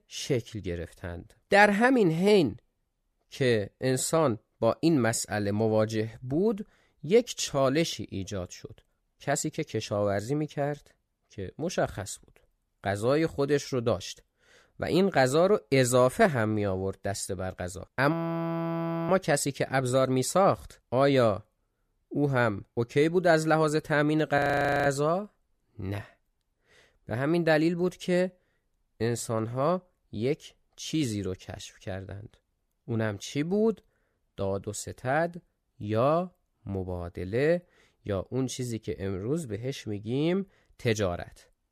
شکل گرفتند در همین حین که انسان با این مسئله مواجه بود یک چالشی ایجاد شد کسی که کشاورزی میکرد که مشخص بود غذای خودش رو داشت و این غذا رو اضافه هم می آورد دست بر غذا اما کسی که ابزار میساخت آیا او هم اوکی بود از لحاظ تأمین غذا؟ نه به همین دلیل بود که انسان ها یک چیزی رو کشف کردند اونم چی بود؟ داد و ستد یا مبادله یا اون چیزی که امروز بهش میگیم تجارت